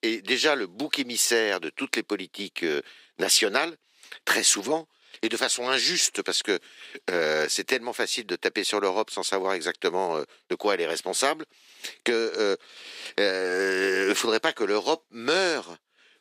est déjà le bouc émissaire de toutes les politiques euh, nationales, très souvent et de façon injuste parce que euh, c'est tellement facile de taper sur l'Europe sans savoir exactement euh, de quoi elle est responsable qu'il ne euh, euh, faudrait pas que l'Europe meure